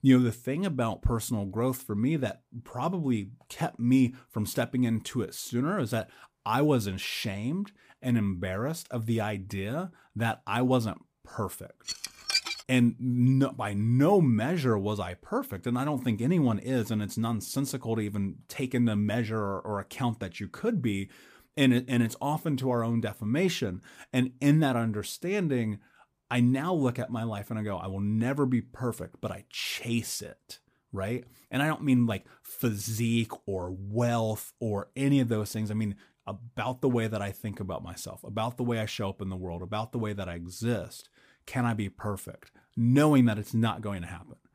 know, the thing about personal growth for me that probably kept me from stepping into it sooner is that I was ashamed and embarrassed of the idea that I wasn't perfect. And no, by no measure was I perfect. And I don't think anyone is. And it's nonsensical to even take into measure or, or account that you could be. And, it, and it's often to our own defamation. And in that understanding, I now look at my life and I go, I will never be perfect, but I chase it. Right. And I don't mean like physique or wealth or any of those things. I mean about the way that I think about myself, about the way I show up in the world, about the way that I exist. Can I be perfect? Knowing that it's not going to happen.